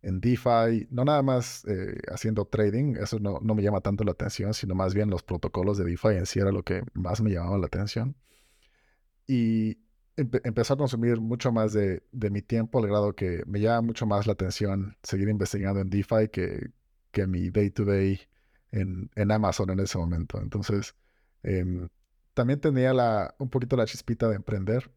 en DeFi, no nada más eh, haciendo trading, eso no, no me llama tanto la atención, sino más bien los protocolos de DeFi en sí era lo que más me llamaba la atención. Y empezó a consumir mucho más de, de mi tiempo, al grado que me llama mucho más la atención seguir investigando en DeFi que, que mi day-to-day en, en Amazon en ese momento. Entonces, eh, también tenía la un poquito la chispita de emprender